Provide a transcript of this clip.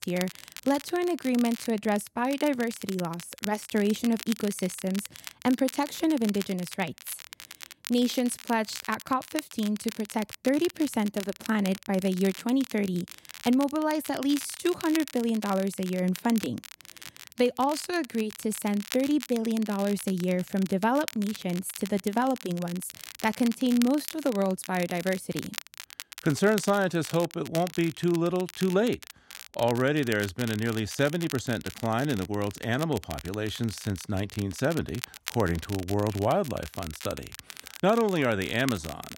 year, led to an agreement to address biodiversity loss, restoration of ecosystems, and protection of indigenous rights. Nations pledged at COP15 to protect 30% of the planet by the year 2030 and mobilize at least $200 billion a year in funding. They also agreed to send $30 billion a year from developed nations to the developing ones that contain most of the world's biodiversity. Concerned scientists hope it won't be too little too late. Already, there has been a nearly 70% decline in the world's animal populations since 1970, according to a World Wildlife Fund study. Not only are the Amazon